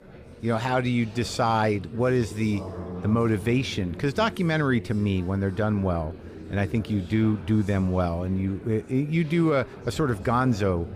you know how do you decide what is the the motivation, because documentary to me, when they're done well, and I think you do do them well, and you it, you do a, a sort of Gonzo